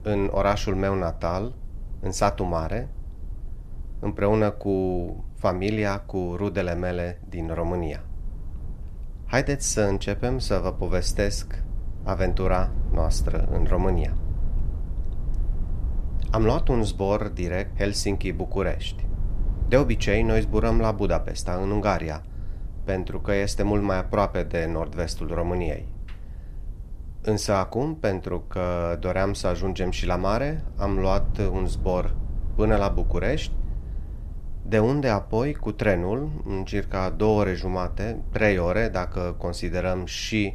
în orașul meu natal. În satul mare, împreună cu familia, cu rudele mele din România. Haideți să începem să vă povestesc aventura noastră în România. Am luat un zbor direct Helsinki-București. De obicei, noi zburăm la Budapesta, în Ungaria, pentru că este mult mai aproape de nord-vestul României. Însă acum, pentru că doream să ajungem și la mare, am luat un zbor până la București, de unde apoi cu trenul, în circa două ore jumate, trei ore, dacă considerăm și